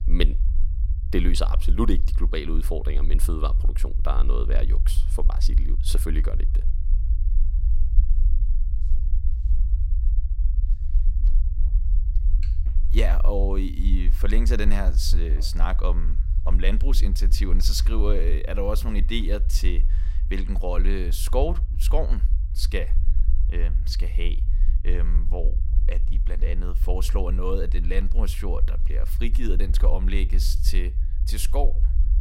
men det løser absolut ikke de globale udfordringer med en fødevareproduktion der er noget værd at juks for bare sit liv selvfølgelig gør det ikke det Ja og i forlængelse af den her s- snak om, om landbrugsinitiativerne så skriver er der også nogle idéer til hvilken rolle sko- skoven skal, øh, skal have øh, hvor at I blandt andet foreslår noget af den landbrugsjord, der bliver frigivet, den skal omlægges til, til skov,